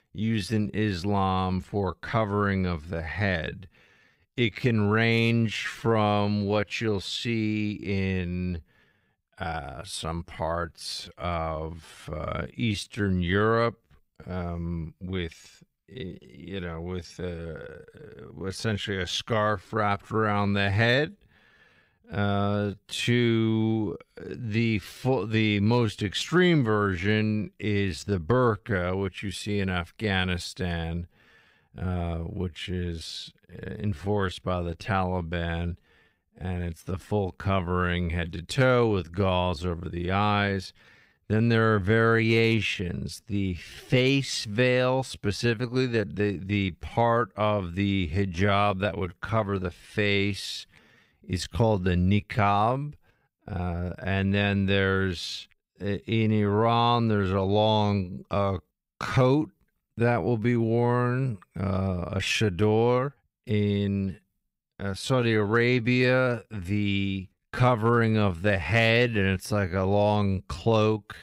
used in islam for covering of the head it can range from what you'll see in uh, some parts of uh, eastern europe um, with you know with a, essentially a scarf wrapped around the head uh, to the full, the most extreme version is the burqa which you see in afghanistan uh, which is enforced by the taliban and it's the full covering head to toe with gauze over the eyes then there are variations the face veil specifically that the, the part of the hijab that would cover the face is called the niqab uh, and then there's in iran there's a long uh, coat that will be worn uh, a shador in uh, Saudi Arabia, the covering of the head, and it's like a long cloak,